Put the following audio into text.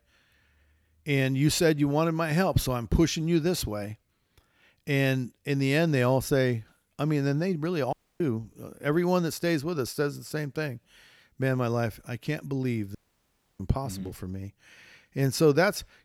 And you said you wanted my help, so I'm pushing you this way. And in the end, they all say, I mean, then they really all do. Everyone that stays with us says the same thing. Man, my life, I can't believe this even possible mm-hmm. for me. And so that's,